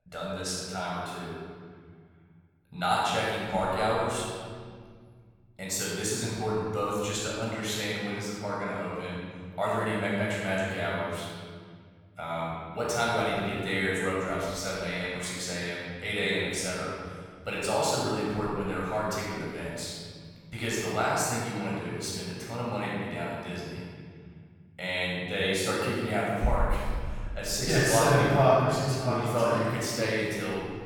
done this a time or two. Not checking park hours and so this is important both just to understand when is the park going to open are there any me- extra magic hours um, what time do i need to get there if rope drops at 7 a.m. or 6 a.m. 8 a.m. etc. but it's also really important when there are hard ticketed events because the last thing you want to do is spend a ton of money to be down at disney and they start kicking you out of the park at 6 yeah, o'clock at 7 eight, o'clock or 6 o'clock when you exactly. thought you could stay until